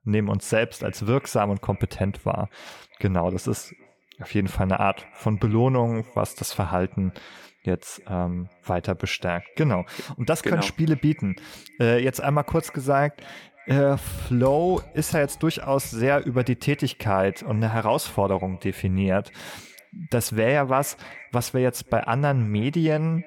nehmen uns selbst als wirksam und kompetent wahr. Genau, das ist auf jeden Fall eine Art von Belohnung, was das Verhalten jetzt ähm, weiter bestärkt. Genau, und das genau. können Spiele bieten. Äh, jetzt einmal kurz gesagt, äh, Flow ist ja jetzt durchaus sehr über die Tätigkeit und eine Herausforderung definiert. Das wäre ja was, was wir jetzt bei anderen Medien